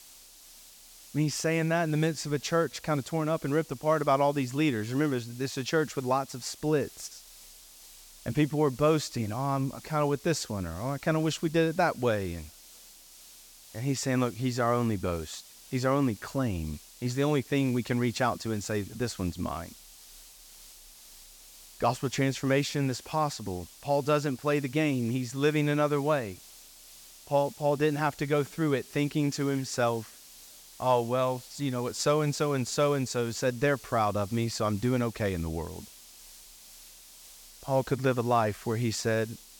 I mean, he's saying that in the midst of a church kind of torn up and ripped apart about all these leaders. Remember, this is a church with lots of splits. And people were boasting, oh, I'm kind of with this one, or oh, I kind of wish we did it that way. And, and he's saying, look, he's our only boast. He's our only claim. He's the only thing we can reach out to and say, this one's mine. Gospel transformation is possible. Paul doesn't play the game, he's living another way. Paul, Paul didn't have to go through it thinking to himself. Oh, well, you know what? So and so and so and so said they're proud of me, so I'm doing okay in the world. Paul could live a life where he said